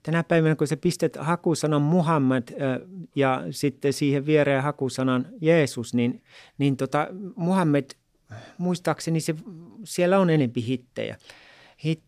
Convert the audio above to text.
tänä päivänä, kun sä pistät hakusanan Muhammad ja sitten siihen viereen hakusanan Jeesus, niin, niin tota Muhammad – muistaakseni se, siellä on enempi hittejä.